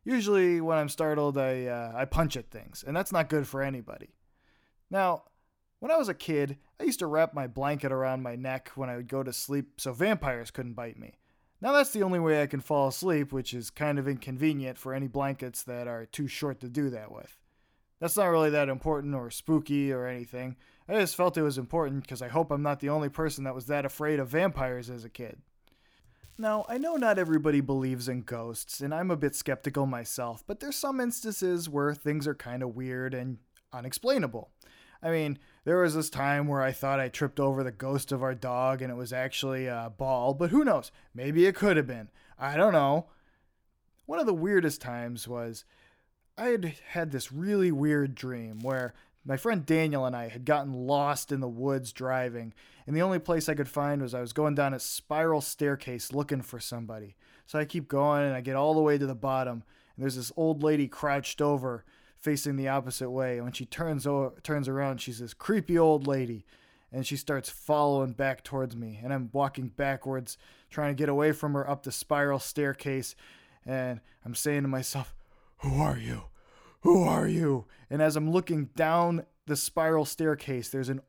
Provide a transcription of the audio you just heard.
Usually, when I'm startled, I, uh, I punch at things, and that's not good for anybody. Now, when I was a kid, I used to wrap my blanket around my neck when I would go to sleep so vampires couldn't bite me. Now, that's the only way I can fall asleep, which is kind of inconvenient for any blankets that are too short to do that with. That's not really that important or spooky or anything. I just felt it was important because I hope I'm not the only person that was that afraid of vampires as a kid. Now, I know not everybody believes in ghosts, and I'm a bit skeptical myself, but there's some instances where things are kind of weird and unexplainable. I mean, there was this time where I thought I tripped over the ghost of our dog and it was actually a ball, but who knows? Maybe it could have been. I don't know. One of the weirdest times was I had had this really weird dream where. My friend Daniel and I had gotten lost in the woods driving, and the only place I could find was I was going down a spiral staircase looking for somebody. So I keep going, and I get all the way to the bottom, and there's this old lady crouched over, facing the opposite way. And when she turns over, turns around, she's this creepy old lady, and she starts following back towards me, and I'm walking backwards, trying to get away from her up the spiral staircase, and I'm saying to myself, "Who are you?" Who are you? And as I'm looking down the spiral staircase, there's an